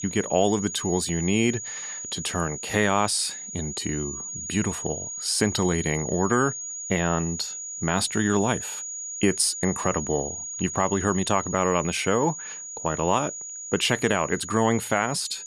you get all of the tools you need to turn chaos into beautiful, scintillating order and master your life. It's incredible. You've probably heard me talk about it on the show quite a lot. But check it out. It's growing fast.